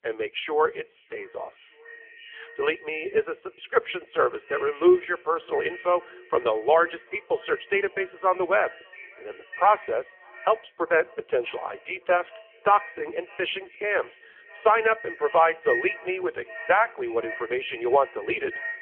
and makes sure it stays off. Delete Me is a subscription service that removes your personal info from the largest people search databases on the web. And in the process, helps prevent potential ID theft, doxing, and phishing scams. Sign up and provide Delete Me with exactly what information you want deleted,